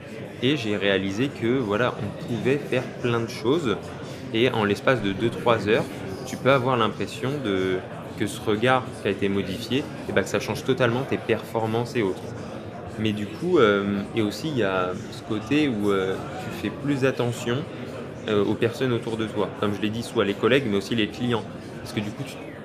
et j'ai réalisé que voilà on pouvait faire plein de choses et en l'espace de deux trois heures tu peux avoir l'impression de que ce regard qui a été modifié et eh bien, que ça change totalement tes performances et autres mais du coup euh, et aussi il y a ce côté où euh, tu fais plus attention aux personnes autour de toi. Comme je l'ai dit, soit les collègues, mais aussi les clients. Parce que du coup, tu,